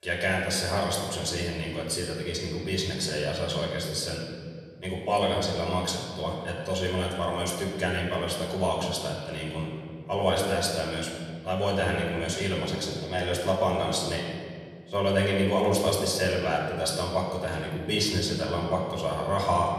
kääntää se harrastuksen siihen, niinku, että siitä tekisi niinku bisnekseen ja saisi oikeasti sen niinku palkan sillä maksettua. Et tosi monet varmaan jos tykkää niin paljon sitä kuvauksesta, että niin haluaisi tästä myös, tai voi tehdä niinku myös ilmaiseksi, että meillä olisi Lapan kanssa, niin se oli jotenkin niin kuin alusta asti selvää, että tästä on pakko tehdä niin bisnes ja tällä on pakko saada rahaa,